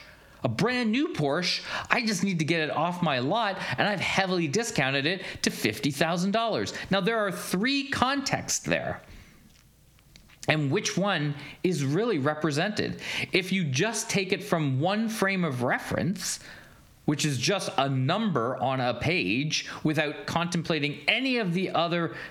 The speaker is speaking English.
a brand new Porsche. I just need to get it off my lot and I've heavily discounted it to $50,000. Now there are three contexts there. And which one is really represented? If you just take it from one frame of reference, which is just a number on a page without contemplating any of the other